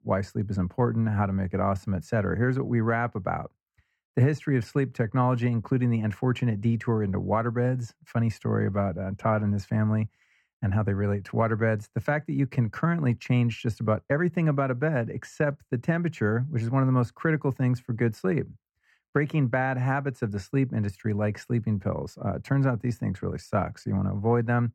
why sleep is important, how to make it awesome, et cetera. Here's what we wrap about. The history of sleep technology, including the unfortunate detour into waterbeds. Funny story about uh, Todd and his family and how they relate to waterbeds. The fact that you can currently change just about everything about a bed except the temperature, which is one of the most critical things for good sleep. Breaking bad habits of the sleep industry like sleeping pills. Uh, turns out these things really suck. So you wanna avoid them.